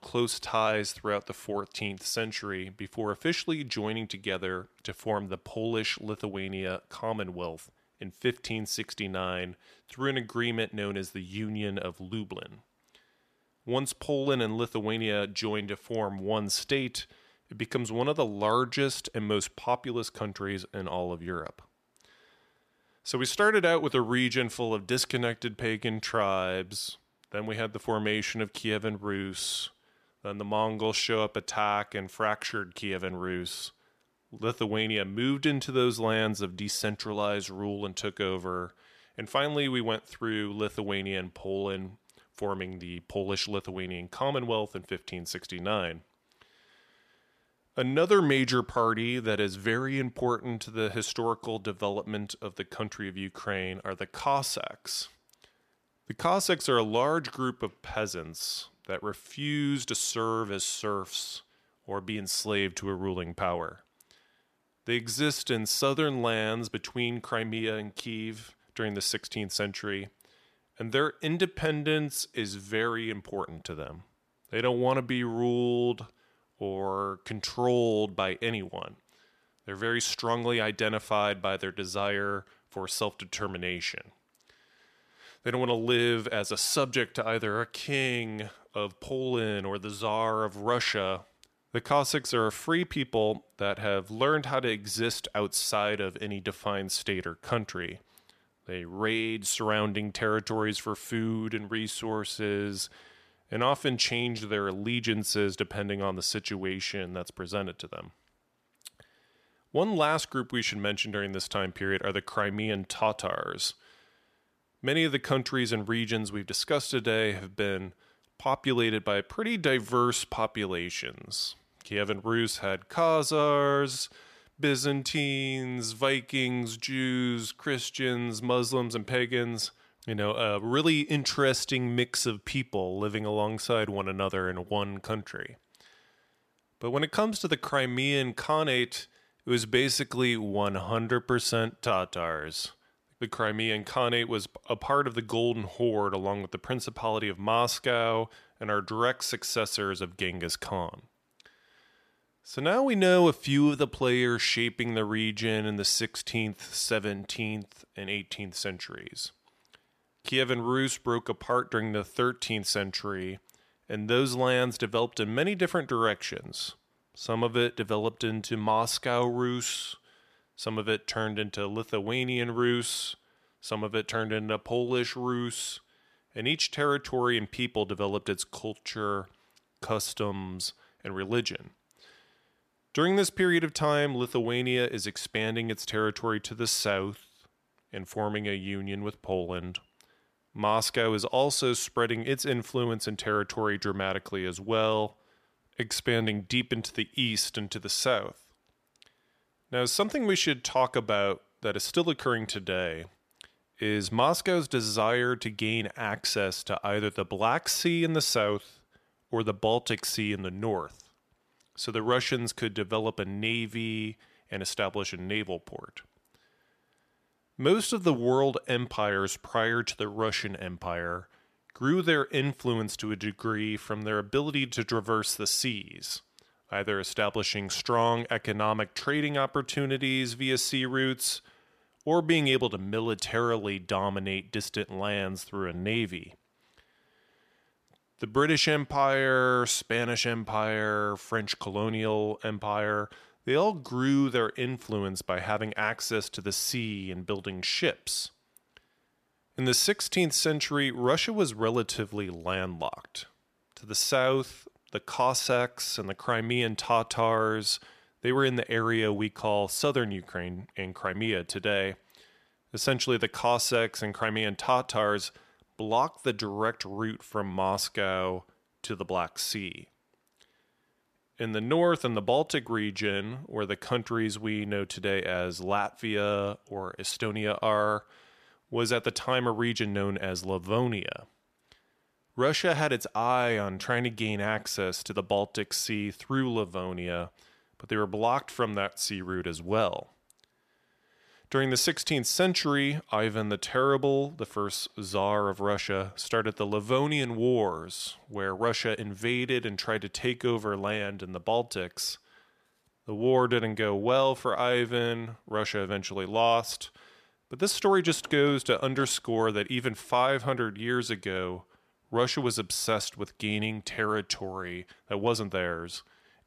close ties throughout the 14th century before officially joining together to form the Polish-Lithuania Commonwealth in 1569 through an agreement known as the Union of Lublin. Once Poland and Lithuania joined to form one state, it becomes one of the largest and most populous countries in all of Europe. So, we started out with a region full of disconnected pagan tribes. Then we had the formation of Kievan Rus'. Then the Mongols show up, attack, and fractured Kievan Rus'. Lithuania moved into those lands of decentralized rule and took over. And finally, we went through Lithuania and Poland, forming the Polish Lithuanian Commonwealth in 1569 another major party that is very important to the historical development of the country of ukraine are the cossacks. the cossacks are a large group of peasants that refuse to serve as serfs or be enslaved to a ruling power. they exist in southern lands between crimea and kiev during the 16th century and their independence is very important to them. they don't want to be ruled. Or controlled by anyone. They're very strongly identified by their desire for self determination. They don't want to live as a subject to either a king of Poland or the czar of Russia. The Cossacks are a free people that have learned how to exist outside of any defined state or country. They raid surrounding territories for food and resources. And often change their allegiances depending on the situation that's presented to them. One last group we should mention during this time period are the Crimean Tatars. Many of the countries and regions we've discussed today have been populated by pretty diverse populations. Kiev and Rus had Khazars, Byzantines, Vikings, Jews, Christians, Muslims, and Pagans. You know, a really interesting mix of people living alongside one another in one country. But when it comes to the Crimean Khanate, it was basically 100% Tatars. The Crimean Khanate was a part of the Golden Horde along with the Principality of Moscow and our direct successors of Genghis Khan. So now we know a few of the players shaping the region in the 16th, 17th, and 18th centuries. Kiev and Rus broke apart during the 13th century, and those lands developed in many different directions. Some of it developed into Moscow Rus, some of it turned into Lithuanian Rus, some of it turned into Polish Rus, and each territory and people developed its culture, customs, and religion. During this period of time, Lithuania is expanding its territory to the south and forming a union with Poland. Moscow is also spreading its influence and in territory dramatically as well, expanding deep into the east and to the south. Now, something we should talk about that is still occurring today is Moscow's desire to gain access to either the Black Sea in the south or the Baltic Sea in the north, so the Russians could develop a navy and establish a naval port. Most of the world empires prior to the Russian Empire grew their influence to a degree from their ability to traverse the seas, either establishing strong economic trading opportunities via sea routes or being able to militarily dominate distant lands through a navy. The British Empire, Spanish Empire, French Colonial Empire, they all grew their influence by having access to the sea and building ships. in the 16th century russia was relatively landlocked. to the south, the cossacks and the crimean tatars they were in the area we call southern ukraine and crimea today. essentially, the cossacks and crimean tatars blocked the direct route from moscow to the black sea. In the north and the Baltic region, where the countries we know today as Latvia or Estonia are, was at the time a region known as Livonia. Russia had its eye on trying to gain access to the Baltic Sea through Livonia, but they were blocked from that sea route as well. During the 16th century, Ivan the Terrible, the first Tsar of Russia, started the Livonian Wars, where Russia invaded and tried to take over land in the Baltics. The war didn't go well for Ivan. Russia eventually lost. But this story just goes to underscore that even 500 years ago, Russia was obsessed with gaining territory that wasn't theirs